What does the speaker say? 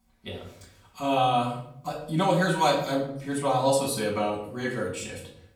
Yeah. Uh. Uh, you know, here's why I, I here's what I also say about graveyard shift.